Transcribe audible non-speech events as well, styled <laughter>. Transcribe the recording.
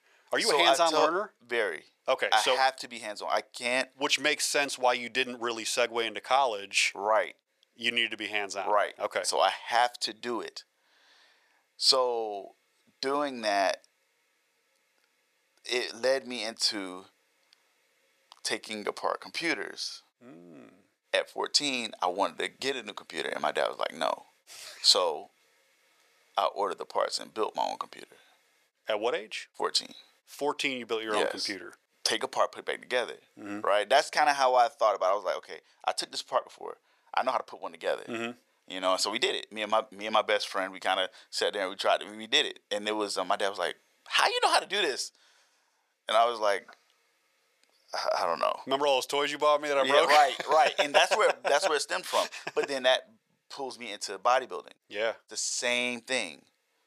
Are you so a hands-on to, learner? Very okay. I so I have to be hands-on. I can't. Which makes sense why you didn't really segue into college, right? You need to be hands-on, right? Okay. So I have to do it. So doing that, it led me into. Taking apart computers. Mm. At fourteen, I wanted to get a new computer, and my dad was like, "No." So, I ordered the parts and built my own computer. At what age? Fourteen. Fourteen, you built your yes. own computer. Take apart, put it back together. Mm-hmm. Right. That's kind of how I thought about. it. I was like, "Okay, I took this apart before. I know how to put one together." Mm-hmm. You know. And so we did it. Me and my me and my best friend. We kind of sat there and we tried to. We did it, and it was. Uh, my dad was like, "How do you know how to do this?" And I was like. I don't know. Remember all those toys you bought me that I yeah, broke? Right, right. And that's where <laughs> that's where it stemmed from. But then that pulls me into bodybuilding. Yeah. The same thing.